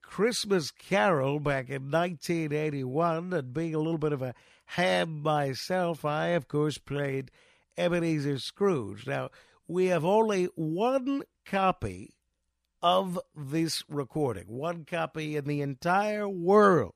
christmas carol back in 1981, and being a little bit of a ham myself, i, of course, played ebenezer scrooge. now, we have only one copy of this recording, one copy in the entire